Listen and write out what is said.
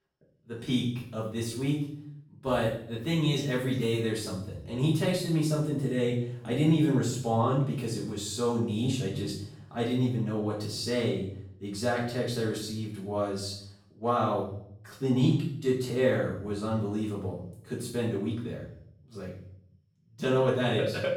the peak of this week. But the thing is, every day there's something. And he texted me something today. I didn't even respond because it was so niche. I just, I didn't even know what to say. The exact text I received was, wow, Clinique de Terre was unbelievable. Could spend a week there. I was like, don't know what that is.